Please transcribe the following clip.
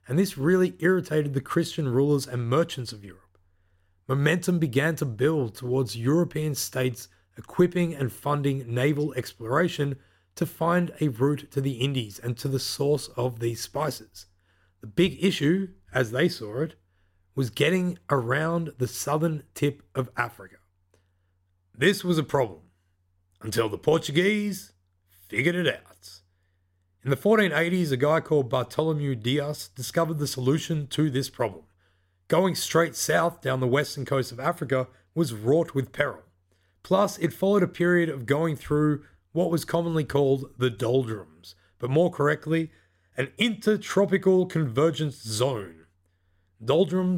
and this really irritated the Christian rulers and merchants of Europe. Momentum began to build towards European states equipping and funding naval exploration to find a route to the Indies and to the source of these spices the big issue as they saw it was getting around the southern tip of africa this was a problem until the portuguese figured it out in the 1480s a guy called bartolomeu dias discovered the solution to this problem going straight south down the western coast of africa was wrought with peril plus it followed a period of going through what was commonly called the doldrums but more correctly an intertropical convergence zone.